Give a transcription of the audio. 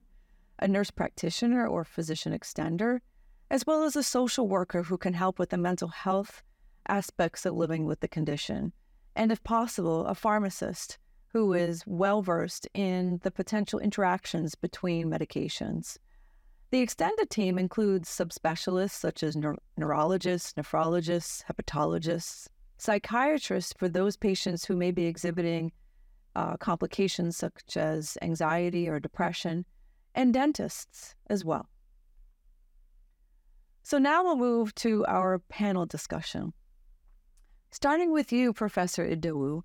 a nurse practitioner or physician extender. As well as a social worker who can help with the mental health aspects of living with the condition. And if possible, a pharmacist who is well versed in the potential interactions between medications. The extended team includes subspecialists such as ne- neurologists, nephrologists, hepatologists, psychiatrists for those patients who may be exhibiting uh, complications such as anxiety or depression, and dentists as well. So now we'll move to our panel discussion. Starting with you, Professor Idewu,